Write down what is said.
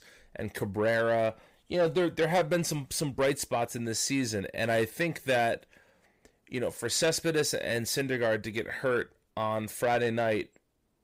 and Cabrera. You know, there there have been some, some bright spots in this season, and I think that you know for Cespedes and Cindergard to get hurt on Friday night